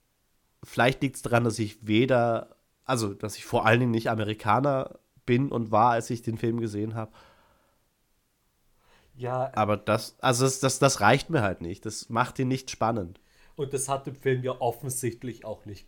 vielleicht liegt es daran, dass ich weder, also dass ich vor allen Dingen nicht Amerikaner bin und war, als ich den Film gesehen habe. Ja, äh- aber das, also das, das, das reicht mir halt nicht. Das macht ihn nicht spannend. Und das hat dem Film ja offensichtlich auch nicht